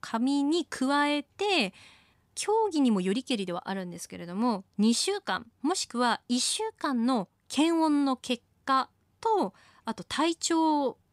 紙に加えて、競技にもよりけりではあるんですけれども、2週間、もしくは1週間の検温の結果と、あと体調